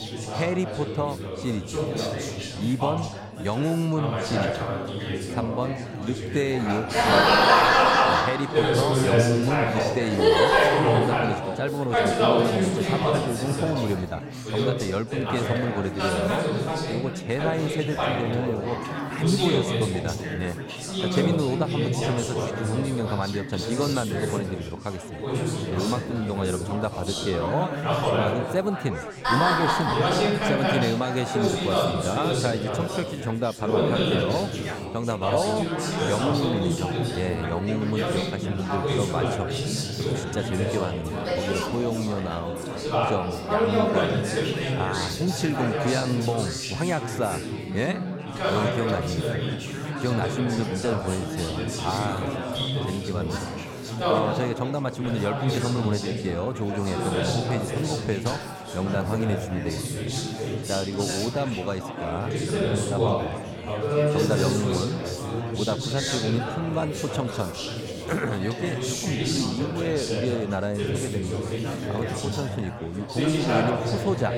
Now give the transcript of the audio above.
해리포터 시리즈. 2번. 영웅문 시리즈 3번 늑대 의 유혹 시리즈 자 해리포터 영웅문 늑대 의 유혹 정답 보내시고 짧은 걸 오시면 긴건1 0원 문자 샵8910 콩은 무료입니다 정답자 10분께 선물 보내드려요 요거제 나이 세대쯤 되면 요거 많이 보셨을 겁니다 예자 재밌는 오답 한분 추첨해서 주식회사 홍진경타만지엽찬 비건 만두도 보내드리도록 하겠습니다 저희 음악 듣는 동안 여러분 정답 받을게요 음악은 세븐틴 음악의 신 세븐틴의 음악의 신 듣고 왔습니다. 자, 이제 청취학 퀴즈 정답 바로 발표할게요. 정답 바로 영웅문이죠. 예, 영웅문 기억하신 분들 여러분 많죠? 저도 진짜 재밌게 봤는데, 거기에 소용녀 나오고, 곽정, 양과, 아, 홍칠공, 구양봉, 황약사, 예? 여러분 기억나십니까? 기억나시는 분들 문자 좀 보내주세요. 아, 진짜. 재밌게 봤는데. 어, 저희가 정답 맞춘 분들 10분께 선물 보내드릴게요. 조우종의 FM 댄진 홈페이지 선곡표에서 명단 확인해주시면 되겠습니다. 자, 그리고 오답 뭐가 있을까? 어, 오답 한번 보겠습니다. 정답 영웅문. 오다 9470님 판관 포청천. 요게 조금 그 이후에 우리 나라에는 소개됐나? 아무튼 포청천 있고, 0651님 호소자.